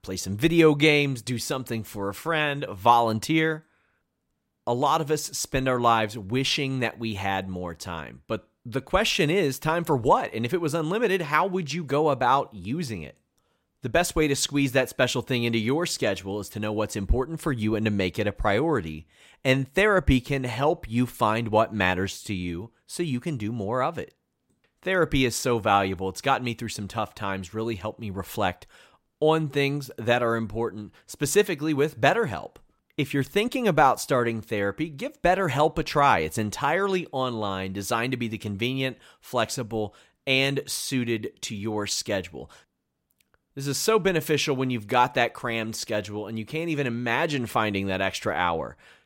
play some video games, do something for a friend, volunteer. A lot of us spend our lives wishing that we had more time. But the question is, time for what? And if it was unlimited, how would you go about using it? The best way to squeeze that special thing into your schedule is to know what's important for you and to make it a priority. And therapy can help you find what matters to you so you can do more of it. Therapy is so valuable. It's gotten me through some tough times, really helped me reflect on things that are important, specifically with BetterHelp. If you're thinking about starting therapy, give BetterHelp a try. It's entirely online, designed to be the convenient, flexible, and suited to your schedule. This is so beneficial when you've got that crammed schedule and you can't even imagine finding that extra hour.